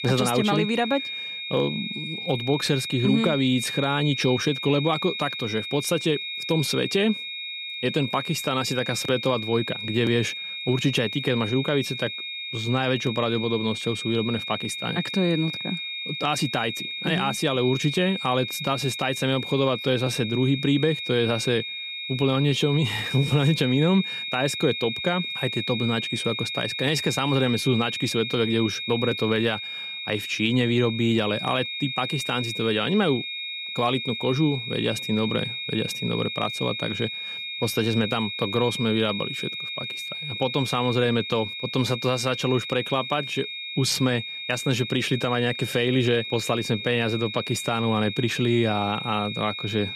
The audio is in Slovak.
sa to čo ste naučili. mali vyrábať? Od boxerských mm-hmm. rukavíc, chráničov, všetko, lebo ako takto, že v podstate v tom svete je ten Pakistan asi taká svetová dvojka, kde vieš, určite aj ty, keď máš rukavice, tak s najväčšou pravdepodobnosťou sú vyrobené v Pakistane. A to je jednotka? Asi Tajci. Ne, asi ale určite, ale dá sa s Tajcami obchodovať, to je zase druhý príbeh, to je zase úplne o niečom, úplne Tajsko je topka, aj tie top značky sú ako z Tajska. Dneska samozrejme sú značky svetové, kde už dobre to vedia aj v Číne vyrobiť, ale, ale tí Pakistánci to vedia. Oni majú kvalitnú kožu, vedia s tým dobre, vedia s tým dobre pracovať, takže v podstate sme tam, to gro sme vyrábali všetko v Pakistane. A potom samozrejme to, potom sa to zase začalo už preklapať, že už sme, jasné, že prišli tam aj nejaké fejly, že poslali sme peniaze do Pakistánu a neprišli a, a to akože